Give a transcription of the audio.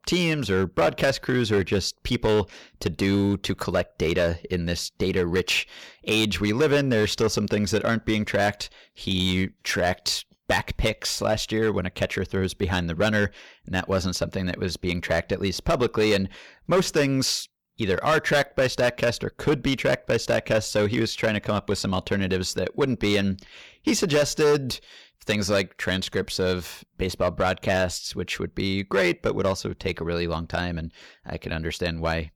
teams or broadcast crews or just people to do to collect data in this data rich age we live in. There are still some things that aren't being tracked. He tracked backpicks last year when a catcher throws behind the runner, and that wasn't something that was being tracked, at least publicly. And most things either are tracked by statcast or could be tracked by statcast. so he was trying to come up with some alternatives that wouldn't be. and he suggested things like transcripts of baseball broadcasts, which would be great, but would also take a really long time. and i can understand why